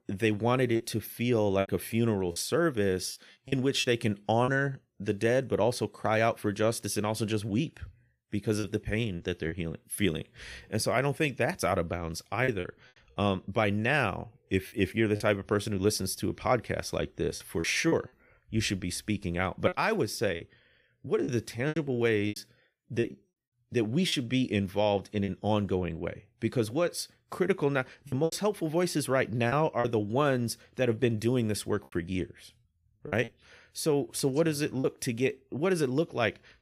they wanted it to feel like a funeral service in which they can honor the dead but also cry out for justice and also just weep. Because of the pain that they're healing, feeling, and so I don't think that's out of bounds either. Um, by now, if if you're the type of person who listens to a podcast like this, for sure you should be speaking out. But I would say, what are the tangible ways that that we should be involved in an ongoing way? Because what's critical now, the most helpful voices right now are the ones that have been doing this work for years, right? So, so what does it look to get? What does it look like